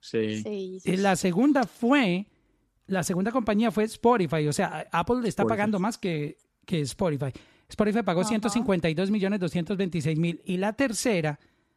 sí. la segunda fue. La segunda compañía fue Spotify. O sea, Apple está Spotify. pagando más que, que Spotify. Spotify pagó dos millones veintiséis mil. Y la tercera